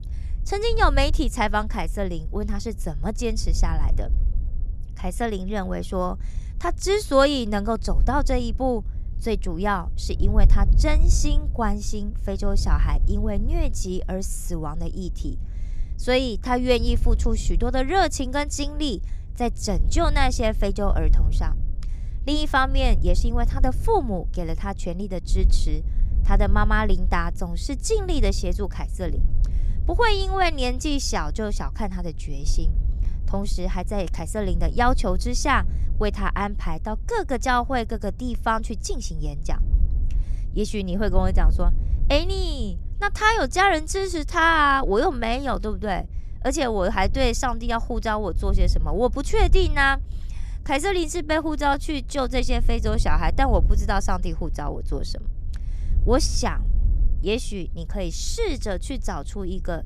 ”曾经有媒体采访凯瑟琳，问他是怎么坚持下来的。凯瑟琳认为说：“他之所以能够走到这一步。”最主要是因为他真心关心非洲小孩因为疟疾而死亡的议题，所以他愿意付出许多的热情跟精力在拯救那些非洲儿童上。另一方面，也是因为他的父母给了他全力的支持，他的妈妈琳达总是尽力的协助凯瑟琳，不会因为年纪小就小看他的决心。同时，还在凯瑟琳的要求之下，为他安排到各个教会、各个地方去进行演讲。也许你会跟我讲说：“哎，你那他有家人支持他啊，我又没有，对不对？而且我还对上帝要呼召我做些什么，我不确定呢、啊。凯瑟琳是被呼召去救这些非洲小孩，但我不知道上帝呼召我做什么。我想。也许你可以试着去找出一个